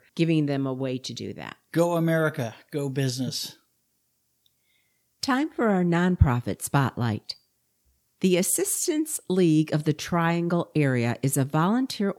giving them a way to do that. Go America. Go business. Time for our nonprofit spotlight. The Assistance League of the Triangle Area is a volunteer